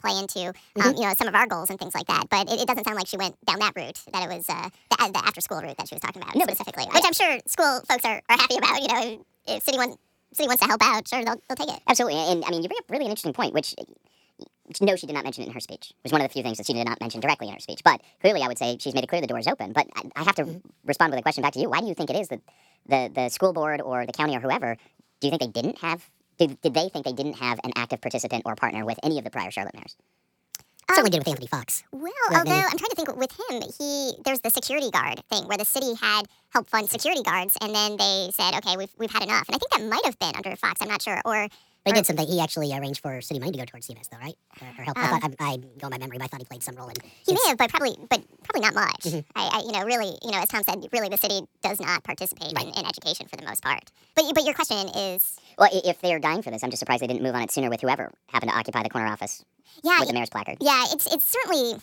into, um, mm-hmm. you know, some of our goals and things like that. But it, it doesn't sound like she went down that route. That it was uh, the, uh, the after school route that she was talking about no, specifically, but, which I'm sure school folks are, are happy about. You know, if, if city wants city wants to help out sure they'll they'll take it absolutely and i mean you bring up really an interesting point which no she did not mention it in her speech it was one of the few things that she did not mention directly in her speech but clearly i would say she's made it clear the door is open but i, I have to mm-hmm. respond with a question back to you why do you think it is that the the school board or the county or whoever do you think they didn't have Do did they think they didn't have an active participant or partner with any of the prior charlotte mayors um, certainly did with anthony fox well but, although he, i'm trying to think with him he there's the security guard thing where the city had helped fund security right. guards and then they said okay we've we've had enough and i think that might have been under fox i'm not sure or but he or, did something he actually arranged for city money to go towards cms though right or, or help um, i thought i go in my memory but i thought he played some role in he his, may have but probably but Probably not much. Mm-hmm. I, I, you know, really, you know, as Tom said, really the city does not participate right. in, in education for the most part. But you, but your question is Well, if they're dying for this, I'm just surprised they didn't move on it sooner with whoever happened to occupy the corner office yeah, with it, the mayor's placard. Yeah, it's, it's certainly,